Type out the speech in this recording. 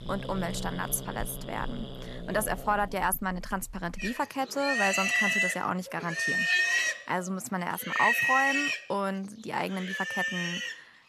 und Umweltstandards verletzt werden. Und das erfordert ja erstmal eine transparente Lieferkette, weil sonst kannst du das ja auch nicht garantieren. Also muss man ja erstmal aufräumen und die eigenen Lieferketten